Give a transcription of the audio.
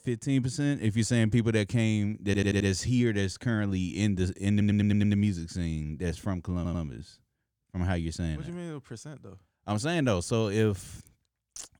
fifteen percent? If you're saying people that came, that's here, that's currently in the in the music scene, that's from Columbus, from how you're saying. What that. you mean a percent though? I'm saying though. So if